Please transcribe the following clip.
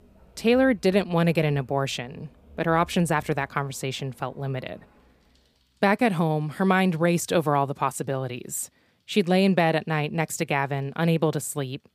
Taylor didn't want to get an abortion, but her options after that conversation felt limited. Back at home, her mind raced over all the possibilities. She'd lay in bed at night next to Gavin, unable to sleep,